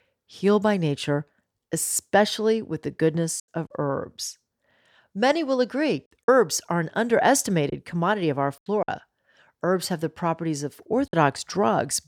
heal by nature, especially with the goodness of herbs. Many will agree herbs are an underestimated commodity of our flora. Herbs have the properties of orthodox drugs,